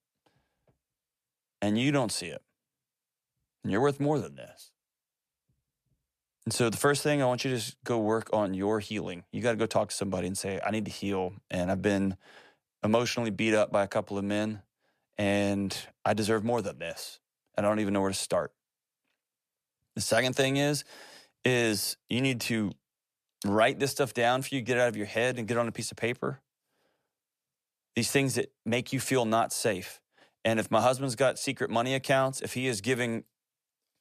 And you don't see it. And you're worth more than this. And so the first thing I want you to just go work on your healing. You got to go talk to somebody and say, I need to heal and I've been emotionally beat up by a couple of men and I deserve more than this and I don't even know where to start. The second thing is is you need to write this stuff down for you get it out of your head and get it on a piece of paper. These things that make you feel not safe. And if my husband's got secret money accounts, if he is giving